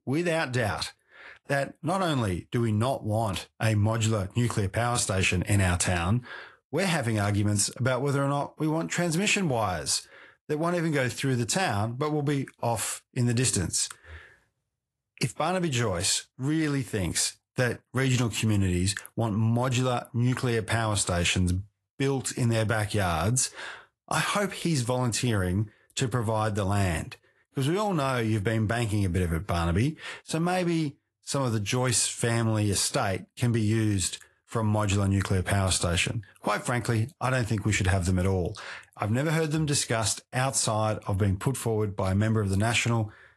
without doubt that not only do we not want a modular nuclear power station in our town, we're having arguments about whether or not we want transmission wires. That won't even go through the town, but will be off in the distance. If Barnaby Joyce really thinks that regional communities want modular nuclear power stations built in their backyards, I hope he's volunteering to provide the land. Because we all know you've been banking a bit of it, Barnaby. So maybe some of the Joyce family estate can be used. From modular nuclear power station. Quite frankly, I don't think we should have them at all. I've never heard them discussed outside of being put forward by a member of the National